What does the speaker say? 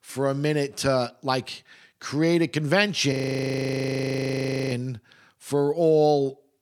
for a minute to like create a convention for all